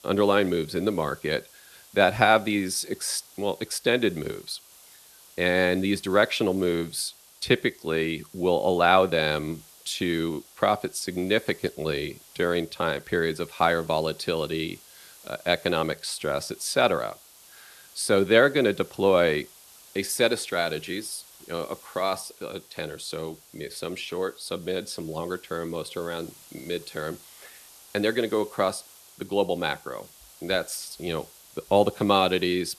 underlying moves in the market that have these ex- well, extended moves. And these directional moves typically will allow them to profit significantly during time periods of higher volatility uh, economic stress et cetera so they're going to deploy a set of strategies you know, across uh, 10 or so some short some mid some longer term most are around midterm and they're going to go across the global macro and that's you know all the commodities